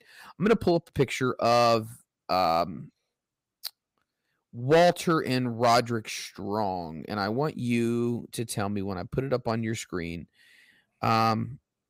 i'm going to pull up a picture of um, walter and roderick strong and i want you to tell me when i put it up on your screen um,